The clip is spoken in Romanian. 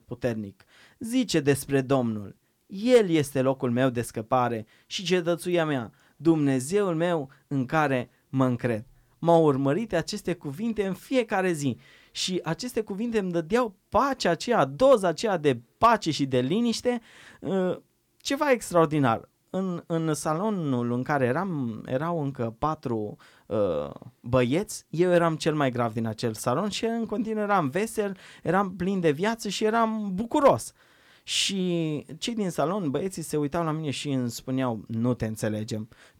Zice despre Domnul El este locul meu de scăpare și cetățuia mea Dumnezeul meu în care mă încred M-au urmărit aceste cuvinte în fiecare zi Și aceste cuvinte îmi dădeau pacea aceea, doza aceea de pace și de liniște Ceva extraordinar în salonul în care eram erau încă patru uh, băieți, eu eram cel mai grav din acel salon și în continuu eram vesel, eram plin de viață și eram bucuros. Și cei din salon, băieții, se uitau la mine și îmi spuneau, nu te înțelegem,